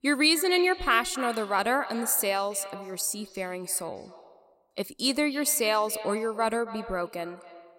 Your reason and your passion are the rudder and the sails of your seafaring soul. If either your sails or your rudder be broken,